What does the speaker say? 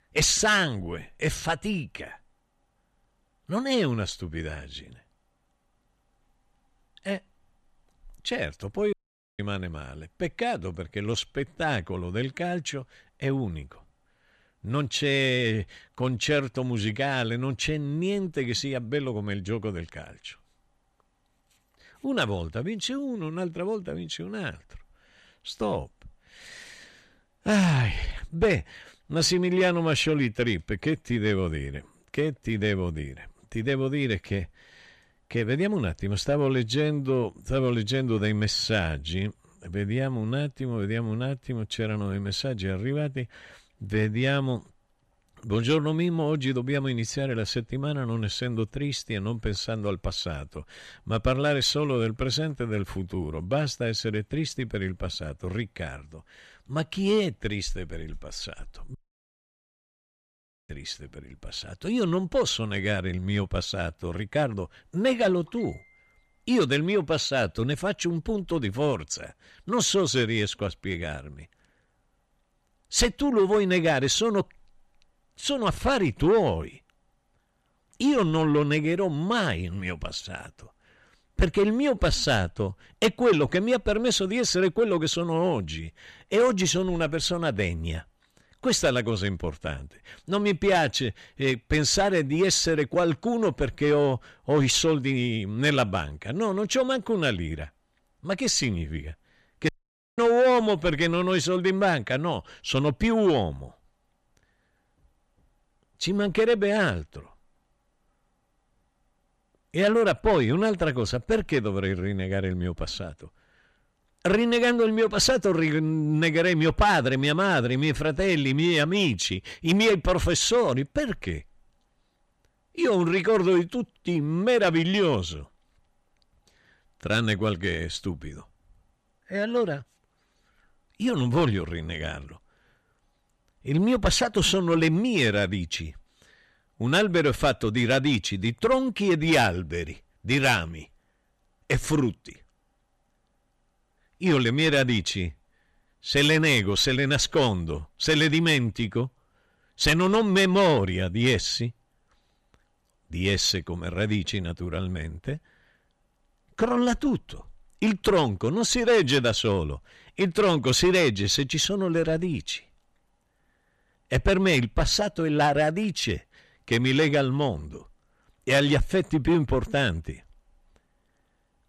è sangue, è fatica. Non è una stupidaggine. Eh, certo, poi rimane male. Peccato, perché lo spettacolo del calcio è unico. Non c'è concerto musicale, non c'è niente che sia bello come il gioco del calcio. Una volta vince uno, un'altra volta vince un altro. Stop. Ah, beh, Massimiliano Mascioli trip, che ti devo dire? Che ti devo dire? Ti devo dire che che vediamo un attimo, stavo leggendo, stavo leggendo dei messaggi. Vediamo un attimo, vediamo un attimo, c'erano dei messaggi arrivati. Vediamo. Buongiorno Mimo, oggi dobbiamo iniziare la settimana non essendo tristi e non pensando al passato, ma parlare solo del presente e del futuro. Basta essere tristi per il passato, Riccardo ma chi è triste per il passato va triste per il passato io non posso negare il mio passato riccardo negalo tu io del mio passato ne faccio un punto di forza non so se riesco a spiegarmi se tu lo vuoi negare sono sono affari tuoi io non lo negherò mai il mio passato perché il mio passato è quello che mi ha permesso di essere quello che sono oggi. E oggi sono una persona degna. Questa è la cosa importante. Non mi piace eh, pensare di essere qualcuno perché ho, ho i soldi nella banca. No, non c'ho manco una lira. Ma che significa? Che meno uomo perché non ho i soldi in banca? No, sono più uomo. Ci mancherebbe altro. E allora poi, un'altra cosa, perché dovrei rinnegare il mio passato? Rinnegando il mio passato rinnegherei mio padre, mia madre, i miei fratelli, i miei amici, i miei professori, perché? Io ho un ricordo di tutti meraviglioso, tranne qualche stupido. E allora? Io non voglio rinnegarlo. Il mio passato sono le mie radici. Un albero è fatto di radici, di tronchi e di alberi, di rami e frutti. Io le mie radici, se le nego, se le nascondo, se le dimentico, se non ho memoria di essi, di esse come radici naturalmente, crolla tutto. Il tronco non si regge da solo. Il tronco si regge se ci sono le radici. E per me il passato è la radice. Che mi lega al mondo e agli affetti più importanti.